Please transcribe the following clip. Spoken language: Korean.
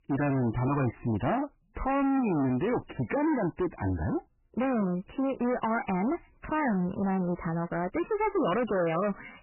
단어가 있습니다. term이 있는데요. 기간이란 뜻 아닌가요? 네, term, term 이란 이 단어가 뜻이 사실 여러 개예요.